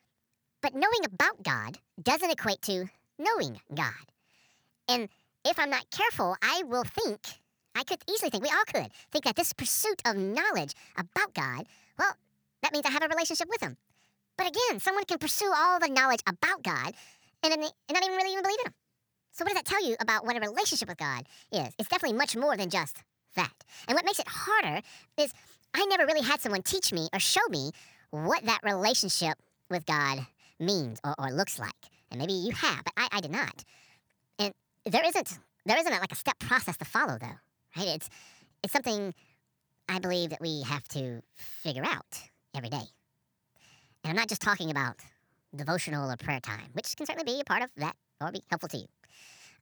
but knowing about God. Doesn't equate to knowing God. And if I'm not careful, I will think, I could easily think, we all could think that this pursuit of knowledge about God, well, that means I have a relationship with Him. But again, someone can pursue all the knowledge about God and, the, and not even really even believe in Him. So what does that tell you about what a relationship with God is? It's definitely much more than just that. And what makes it harder is I never really had someone teach me or show me what that relationship with God means or or looks like. And maybe you have, but I, I did not. And there isn't there isn't a, like a step process to follow though. Right? It's it's something I believe that we have to figure out every day. And I'm not just talking about devotional or prayer time, which can certainly be a part of that or be helpful to you.